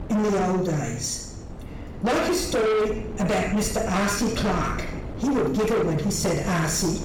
in the old days. Like his story about Mr. Arcee Clark. He would giggle when he said Arcee.